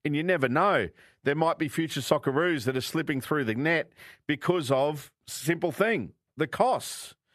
and you never know there might be future socceroos that are slipping through the net because of simple thing the costs